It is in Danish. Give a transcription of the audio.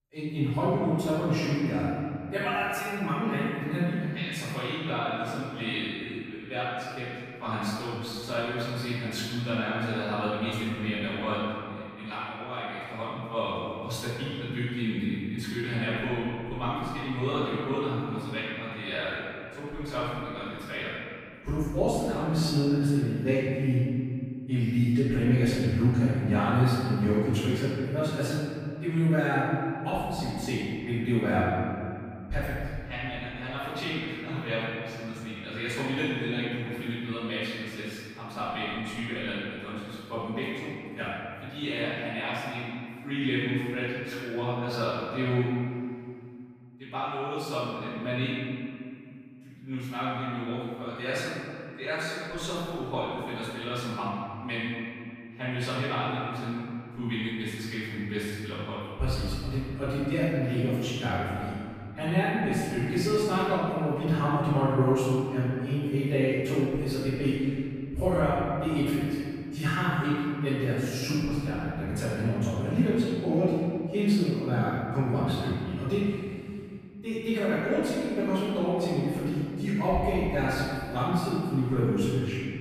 en, en højvolumen 3-point shooting guard. Dem er der altså ikke mange af i den her liga. Ej, altså for en, der ligesom blev verdenskendt for hans stok, så er det jo sådan set at hans skud, der nærmest har været det mest imponerende over en lang overrække efterhånden, hvor, hvor, hvor stabil og dygtig en, en, en skytte han er på, på mange forskellige måder, og det er jo både, når han kommer til ringen, og det er to points afslutning og det er træer. Kunne du forestille ham ved siden af sådan en rigtig elite-playmaker, altså en Luka, en Janis, en Jokic for eksempel? Altså, det vil jo være, offensivt set, vil det jo være perfekt. Ja, han har fortjent at være ved siden af sådan en. Altså, jeg tror vidt lidt at du ikke kunne finde et bedre match, end at sætte ham sammen med en type eller Luka Doncic for dem begge to. Ja. Fordi han er sådan en free-level fred scorer Altså, det er jo... Det er bare noget, som man ikke... Nu snakker vi lige om Milwaukee før. Det er, så, det er så på så få hold, du finder spillere som ham. Men han vil så heller aldrig nogensinde kunne vinde et mesterskab som den bedste spiller på holdet. Præcis. Og det, og det er der, den ligger for Chicago, fordi han er den bedste spiller. Vi kan sidde og snakke om, om hvorvidt ham og Demar Rosen er en a dag, to, altså et B. Prøv at høre, det er et fedt. De har ikke den der superstjerne, der kan tage dem hen over toppen. Alligevel så prøver de hele tiden at være konkurrencedygtige. Og det, det, det, kan der være gode ting i, men der kan også være dårlige ting i det, fordi de opgav deres fremtid for Nikola Vucevic.